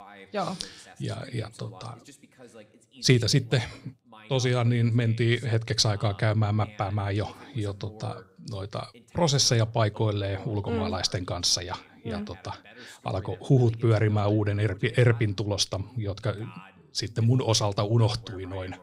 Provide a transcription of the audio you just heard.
Joo. Ja, ja tota, siitä sitten tosiaan niin mentiin hetkeksi aikaa käymään mäppäämään jo, jo tota, noita prosesseja paikoilleen ulkomaalaisten mm. kanssa ja, ja tota, alkoi huhut pyörimään uuden Erpin tulosta, jotka sitten mun osalta unohtui noin